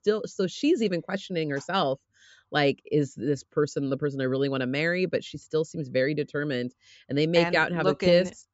so she's even questioning herself. Like, is this person the person I really want to marry? But she still seems very determined. And they make and out and have looking, a